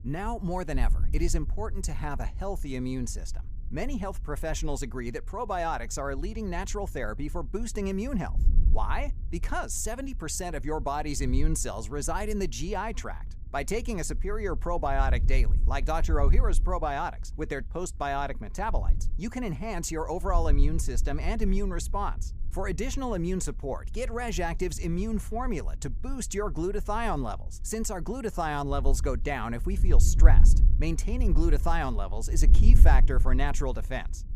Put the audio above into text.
Now more than ever, it is important to have a healthy immune system. Many health professionals agree that probiotics are a leading natural therapy for boosting immune health. Why? Because 70% of your body's immune cells reside in the GI tract. By taking a superior probiotic daily, like Dr. Ohira's probiotics with their postbiotic metabolites, you can enhance your overall immune system and immune response. For additional immune support, get RegActive's immune formula to boost your glutathione levels. Since our glutathione levels go down if we feel stressed, maintaining glutathione levels is a key factor for natural defense